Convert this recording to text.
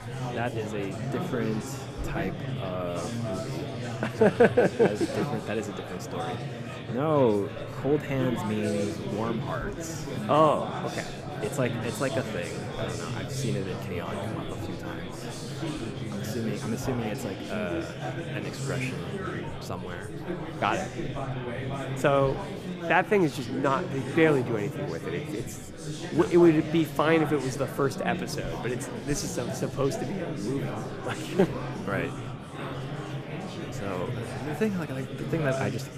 that is a different type of movie. um, that is a different that is a different story. No, cold hands means warm hearts. Oh, okay. It's like it's like a thing. I don't know. I've seen it in Kaon come up a few times. I'm assuming I'm assuming it's like a uh, an expression somewhere. Got it. So, that thing is just not they barely do anything with it. It's it's no. it would be fine if it was the first episode, but it's this is a, supposed to be a movie. Like Right. so uh, the thing like, like the thing that i just